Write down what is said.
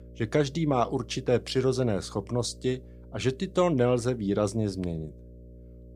že každý má určité přirozené schopnosti a že tyto nelze výrazně změnit.